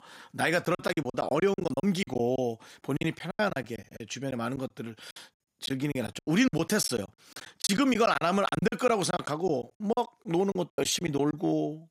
나이가 들었다기 보다 어려운 거 넘기고, 본인이 편안하게, 주변에 많은 것들을 즐기는 게 낫죠. 우리는 못했어요. 지금 이걸 안 하면 안될 거라고 생각하고, 뭐, 노는 것도 열심히 놀고,